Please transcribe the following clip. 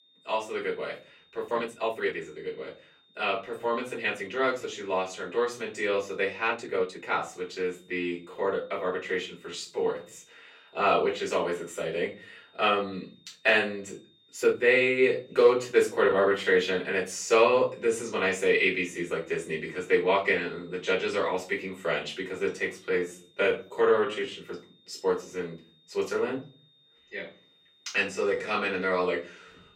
is also, The Good Wife. Also, The Good Wife. Performance. Yeah. All three of these are The Good Wife. Uh, performance enhancing drugs. So she lost her endorsement deal. So they had to go to CAS, which is the Court of Arbitration for Sports, uh, which is always exciting. Um, and so they go to this court of arbitration and it's so this is when i say abc's like disney because they walk in and the judges are all speaking french because it takes place that court of arbitration for sports is in switzerland yeah and so they come in and they're all like